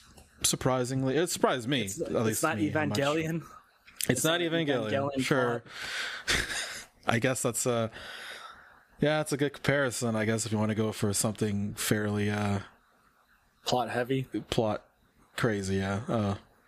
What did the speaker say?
surprisingly it surprised me. It's not Evangelion? It's, it's not even gonna sure. I guess that's uh yeah, it's a good comparison, I guess if you want to go for something fairly uh, plot heavy. Plot crazy, yeah. Uh,